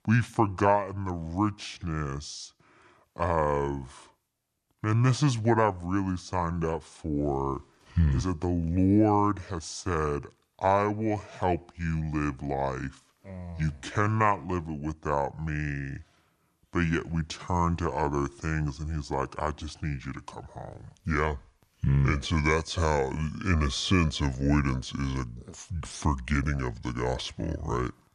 we've forgotten the richness of and this is what i've really signed up for hmm. is that the lord has said i will help you live life oh. you cannot live it without me but yet we turn to other things and he's like i just need you to come home yeah hmm. and so that's how in a sense avoidance is a forgetting of the gospel mm-hmm. right